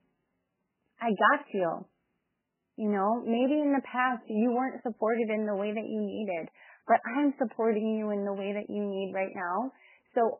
I got you. You know, maybe in the past you weren't supported in the way that you needed, but I'm supporting you in the way that you need right now. So